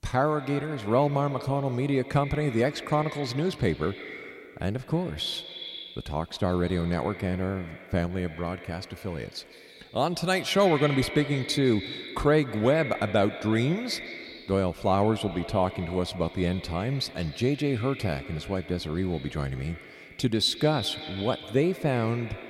Paragators, Relmar McConnell Media Company, the X Chronicles newspaper, and of course, the Talkstar Radio Network and our family of broadcast affiliates. On tonight's show, we're going to be speaking to Craig Webb about dreams. Doyle Flowers will be talking to us about the end times, and JJ Hertak and his wife Desiree will be joining me to discuss what they found